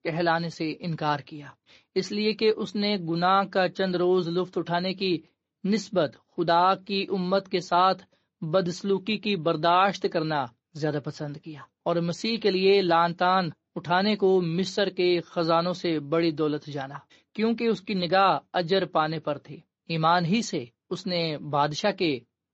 کہلانے سے انکار کیا اس لیے کہ اس نے گناہ کا چند روز لطف اٹھانے کی نسبت خدا کی امت کے ساتھ بدسلوکی کی برداشت کرنا زیادہ پسند کیا اور مسیح کے لیے لان تان اٹھانے کو مصر کے خزانوں سے بڑی دولت جانا کیونکہ اس کی نگاہ عجر پانے پر تھی ایمان ہی سے اس نے بادشاہ کے